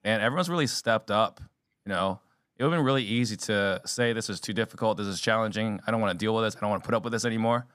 And everyone's really stepped up, you know. It would have been really easy to say this is too difficult. This is challenging. I don't want to deal with this. I don't want to put up with this anymore.